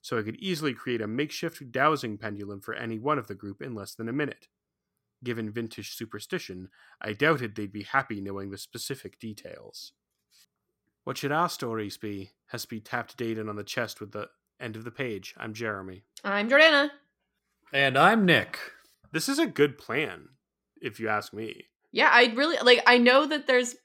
so i could easily create a makeshift dowsing pendulum for any one of the group in less than a minute given vintage superstition i doubted they'd be happy knowing the specific details what should our stories be. hespe tapped Dayton on the chest with the end of the page i'm jeremy i'm jordana and i'm nick this is a good plan if you ask me yeah i'd really like i know that there's